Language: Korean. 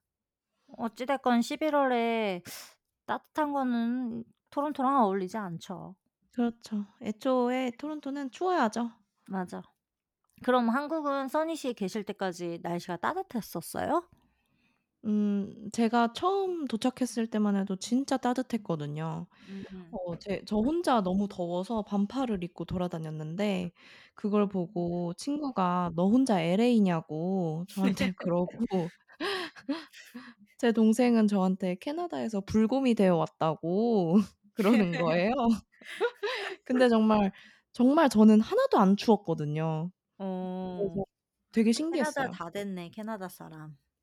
어찌됐건 11월에 따뜻한 거는 토론토랑 어울리지 않죠. 그렇죠. 애초에 토론토는 추워야죠. 맞아. 그럼 한국은 써니 씨 계실 때까지 날씨가 따뜻했었어요? 음, 제가 처음 도착했을 때만 해도 진짜 따뜻했거든요. 어, 제, 저 혼자 너무 더워서 반팔을 입고 돌아다녔는데 그걸 보고 친구가 너 혼자 LA냐고 저한테 그러고. 제 동생은 저한테 캐나다에서 불곰이 되어왔다고 그러는 거예요. 근데 정말 정말 저는 하나도 안 추웠거든요. 어, 되게 신기했어요. 캐나다 다 됐네, 캐나다 사람.